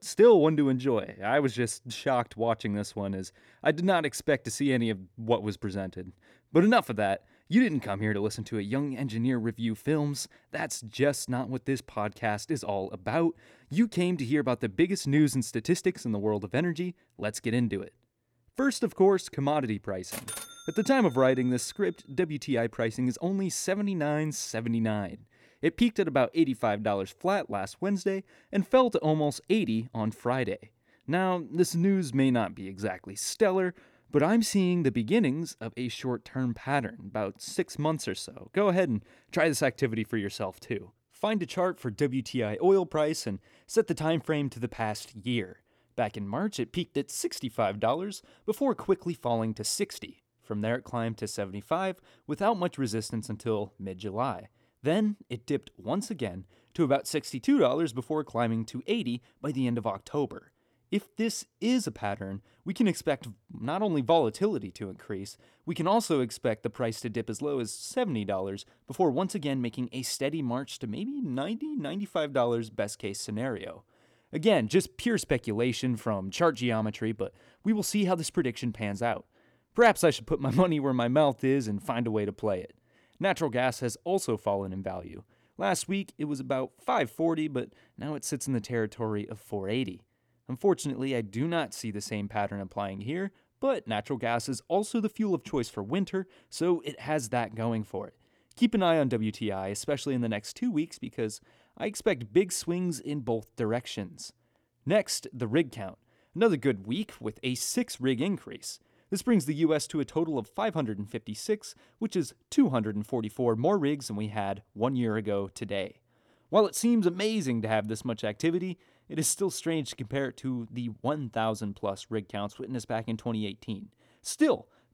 still one to enjoy. I was just shocked watching this one as I did not expect to see any of what was presented. But enough of that. You didn't come here to listen to a young engineer review films. That's just not what this podcast is all about. You came to hear about the biggest news and statistics in the world of energy. Let's get into it. First, of course, commodity pricing. At the time of writing this script, WTI pricing is only $79.79. It peaked at about $85 flat last Wednesday and fell to almost $80 on Friday. Now, this news may not be exactly stellar, but I'm seeing the beginnings of a short-term pattern, about six months or so. Go ahead and try this activity for yourself too. Find a chart for WTI oil price and set the timeframe to the past year. Back in March it peaked at $65 before quickly falling to 60. From there, it climbed to 75 without much resistance until mid July. Then it dipped once again to about $62 before climbing to 80 by the end of October. If this is a pattern, we can expect not only volatility to increase, we can also expect the price to dip as low as $70 before once again making a steady march to maybe $90, $95 best case scenario. Again, just pure speculation from chart geometry, but we will see how this prediction pans out. Perhaps I should put my money where my mouth is and find a way to play it. Natural gas has also fallen in value. Last week it was about 540, but now it sits in the territory of 480. Unfortunately, I do not see the same pattern applying here, but natural gas is also the fuel of choice for winter, so it has that going for it. Keep an eye on WTI, especially in the next two weeks, because I expect big swings in both directions. Next, the rig count. Another good week with a six rig increase. This brings the US to a total of 556, which is 244 more rigs than we had one year ago today. While it seems amazing to have this much activity, it is still strange to compare it to the 1,000 plus rig counts witnessed back in 2018. Still,